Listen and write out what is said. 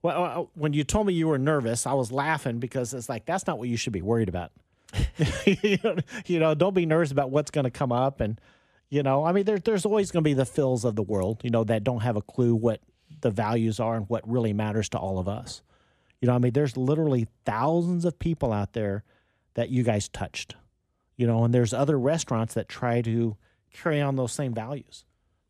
well, uh, when you told me you were nervous, I was laughing because it's like, that's not what you should be worried about. you know, don't be nervous about what's going to come up. And, you know, I mean, there, there's always going to be the fills of the world, you know, that don't have a clue what the values are and what really matters to all of us. You know, I mean, there's literally thousands of people out there that you guys touched, you know, and there's other restaurants that try to carry on those same values,